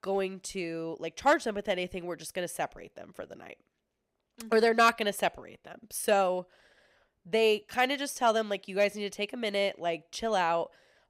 going to like charge them with anything. We're just gonna separate them for the night. Mm-hmm. Or they're not gonna separate them. So they kind of just tell them like you guys need to take a minute like chill out